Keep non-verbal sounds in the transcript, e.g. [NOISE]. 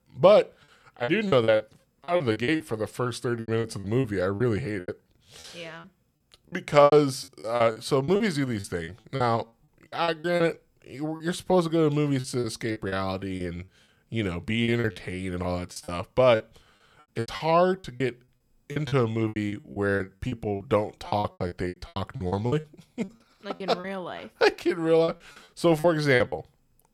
But I do know that out of the gate for the first thirty minutes of the movie, I really hate it. Yeah, because uh, so movies do these things. Now, I, granted, you're supposed to go to movies to escape reality and you know be entertained and all that stuff. But it's hard to get into a movie where people don't talk like they talk normally. [LAUGHS] Like in real life, like [LAUGHS] in real life. So, for example,